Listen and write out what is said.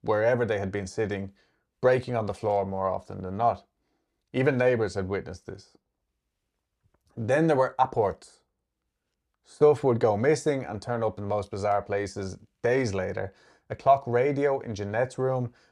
wherever they had been sitting, breaking on the floor more often than not. Even neighbours had witnessed this. Then there were apports. Stuff would go missing and turn up in most bizarre places days later. A clock radio in Jeanette's room